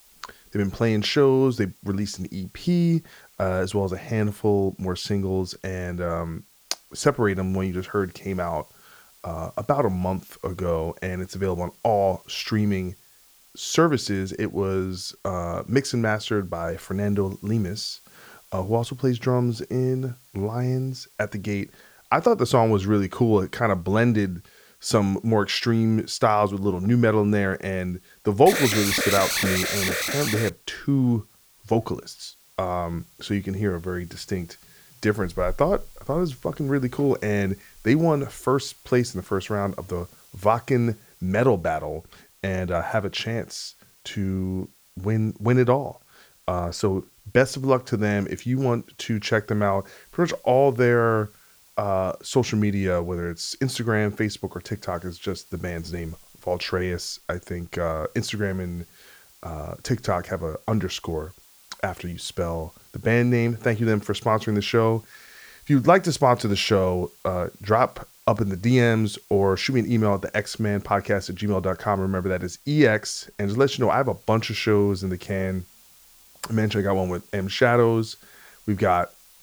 They've been playing shows. They released an EP uh, as well as a handful more singles. And um, Separate Them, when you just heard, came out. Uh, about a month ago and it's available on all streaming services it was uh, mix and mastered by fernando lemus uh, who also plays drums in lions at the gate i thought the song was really cool it kind of blended some more extreme styles with a little new metal in there and the vocals really stood out to me and it's apparently they have two vocalists um so you can hear a very distinct Difference, but I thought I thought it was fucking really cool. And they won first place in the first round of the Vakin metal battle and uh, have a chance to win win it all. Uh so best of luck to them. If you want to check them out, pretty much all their uh social media, whether it's Instagram, Facebook, or TikTok, is just the band's name Valtreus. I think uh Instagram and uh TikTok have a underscore. After you spell the band name. Thank you to them for sponsoring the show. If you'd like to sponsor the show, uh, drop up in the DMs or shoot me an email at the x Podcast at gmail.com. Remember that is ex. And just let you know I have a bunch of shows in the can. I mentioned I got one with M Shadows. We've got